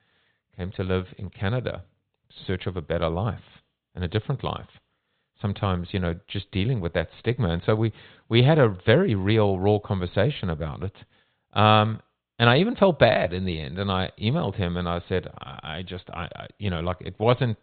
came to live in canada in search of a better life and a different life sometimes you know just dealing with that stigma and so we we had a very real raw conversation about it um and i even felt bad in the end and i emailed him and i said i, I just I, I you know like it wasn't